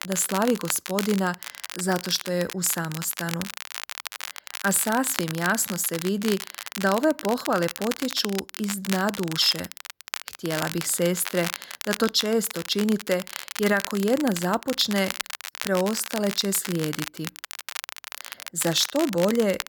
da slavi gospodina zato što je u samostanu. A sasvim jasno se vidi da ove pohvale potječu iz dna duše, Htjela bih sestre da to često činite, jer ako jedna započne, preostale će slijediti. Za što bolje